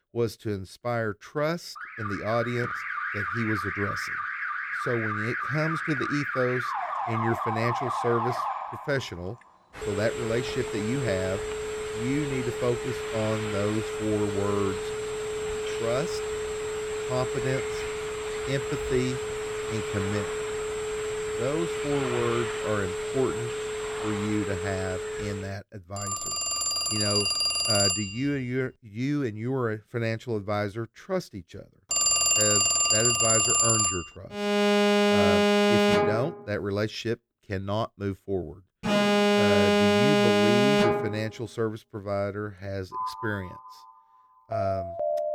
Was to inspire trust in the audience that he was addressing. So, when it comes to the ethos in your financial service professional, so that relationship that you have, you need to focus on those four words trust, competence, empathy, and commitment. Those four words are important for you to have in that advisor. You know, uh, do you and, your, you and your financial advisor trust each other? Have that advisor earned your trust? Uh, if you don't, that relationship cannot move forward. Uh, do you believe your financial service provider has experience? Um,